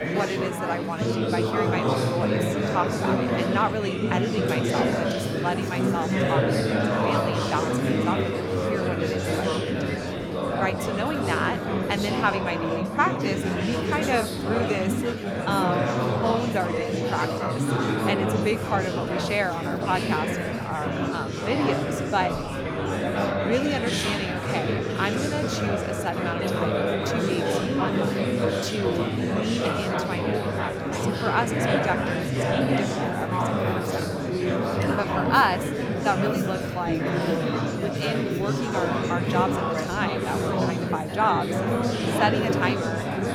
what it is that I wanna do by hearing my own voice talk about it and not really editing myself, but just letting myself talk to friends and family and bounce things off of them to hear what it is that I wanna do. Right. So, knowing that and then having my daily practice, and we kind of through this um, honed our daily practice. And it's a big part of what we share on our podcast and our um, videos. But really understanding okay, I'm going to choose a set amount of time two weeks, one month to lean into my daily practice. So, for us as projectors, it's going to be different for every single person. But for us, that really looked like within working our our jobs at the time that were 9 to 5 jobs setting a timer